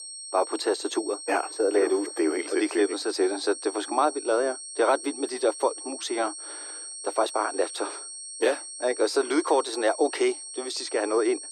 bare på tastaturet. Ja, og, sad og det, jo, det, ud, det er jo helt sikkert. Og de sig til det, så det var sgu meget vildt lavet, ja. Det er ret vildt med de der folk, musikere, der faktisk bare har en laptop. Ja. ja ikke? Og så lydkortet sådan er, okay, det er hvis de skal have noget ind.